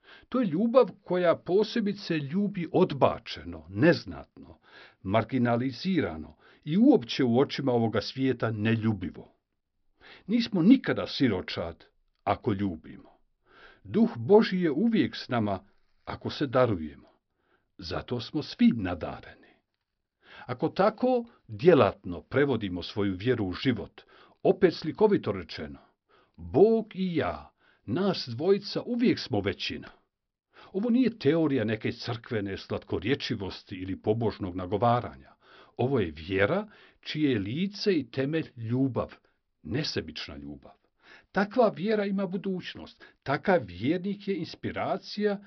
To je ljubav koja posebice ljubi odbačeno, neznatno, marginalizirano i uopće u očima ovoga svijeta neljubivo. Nismo nikada siročad ako ljubimo. Duh Boži je uvijek s nama ako se darujemo. Zato smo svi nadareni. Ako tako djelatno prevodimo svoju vjeru u život, opet slikovito rečeno, Bog i ja, nas dvojica, uvijek smo većina. Ovo nije teorija neke crkvene slatkorječivosti ili pobožnog nagovaranja. Ovo je vjera čije je lice i temelj ljubav, nesebična ljubav. Takva vjera ima budućnost. Takav vjernik je inspiracija